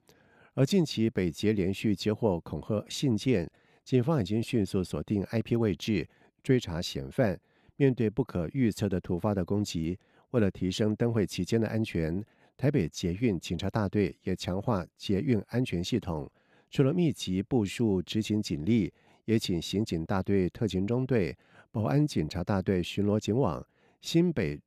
。而近期北捷连续接获恐吓信件，警方已经迅速锁定 IP 位置，追查嫌犯。面对不可预测的突发的攻击，为了提升灯会期间的安全，台北捷运警察大队也强化捷运安全系统，除了密集部署执勤警力，也请刑警大队特勤中队、保安警察大队巡逻警网、新北